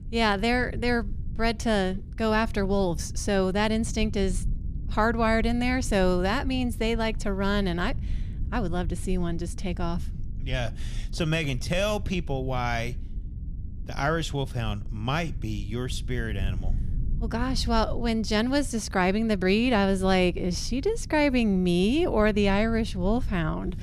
Yeah, they're they're bred to go after wolves, so that instinct is hardwired in there so that means they like to run and I I would love to see one just take off. Yeah. So Megan, tell people why the Irish Wolfhound might be your spirit animal. Well gosh, well when Jen was describing the breed, I was like, is she describing me or the Irish wolfhound?